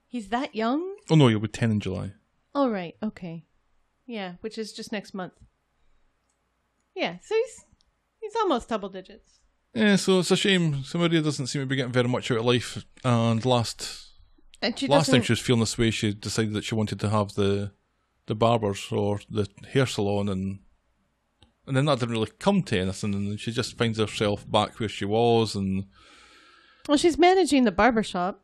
He's that young? Oh no, he'll be ten in July. All right, okay, yeah, which is just next month. Yeah, so he's he's almost double digits. Yeah, so it's a shame. Samaria so doesn't seem to be getting very much out of life. And last, and she last doesn't... time she was feeling this way, she decided that she wanted to have the, the barbers or the hair salon, and, and then that didn't really come to anything. And then she just finds herself back where she was. And well, she's managing the barber shop.